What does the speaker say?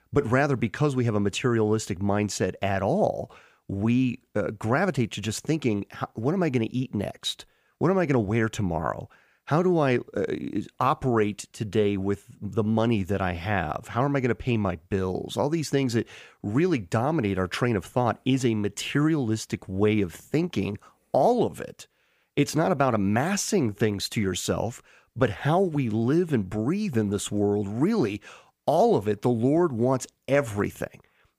But rather because we have a materialistic mindset at all, we uh, gravitate to just thinking, what am I going to eat next? What am I going to wear tomorrow? How do I uh, operate today with the money that I have? How am I going to pay my bills? All these things that really dominate our train of thought is a materialistic way of thinking, all of it. It's not about amassing things to yourself, but how we live and breathe in this world, really, all of it. The Lord wants everything.